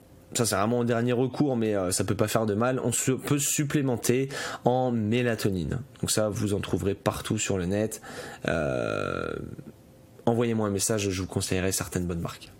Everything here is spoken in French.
ça c'est vraiment un dernier recours, mais ça peut pas faire de mal. On se peut supplémenter en mélatonine. Donc ça, vous en trouverez partout sur le net. Euh, envoyez-moi un message, je vous conseillerai certaines bonnes marques.